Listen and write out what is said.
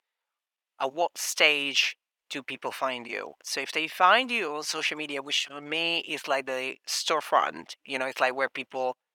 at what stage do people find you so if they find you on social media which for me is like the storefront you know it's like where people